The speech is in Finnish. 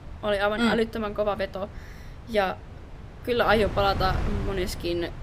Oli aivan mm. älyttömän kova veto. Ja kyllä aion palata moneskin